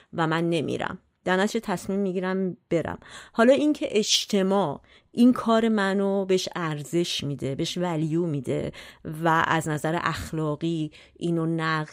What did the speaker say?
و من نمیرم در نتیجه تصمیم میگیرم برم حالا اینکه اجتماع این کار منو بهش ارزش میده بهش ولیو میده و از نظر اخلاقی اینو